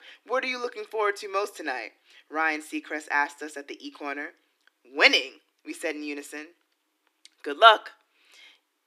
What are you looking forward to most tonight? Ryan Seacrest asked us at the E-corner. Winning, we said in unison. Good luck.